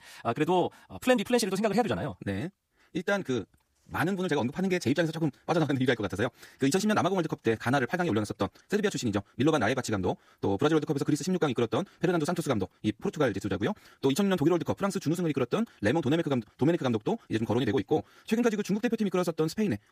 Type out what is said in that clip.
아, 그래도 플랜 B, 플랜 C를 또 생각을 해야 되잖아요. 네. 일단 그. 많은 분을 제가 언급하는 게제 입장에서 조금 빠져나가는 유리할 것 같아서요. 그 2010년 남아공 월드컵 때 가나를 8강에 올려놨었던 세르비아 출신이죠. 밀로반 라에바치 감독, 또 브라질 월드컵에서 그리스 16강 이끌었던 페르난도 산투스 감독, 이 포르투갈 제주자고요. 또 2006년 독일 월드컵 프랑스 준우승을 이끌었던 레몽 감독, 도메네크 네 감독도 이제 좀 거론이 되고 있고 최근까지 그 중국 대표팀이 끌었었던 스페인의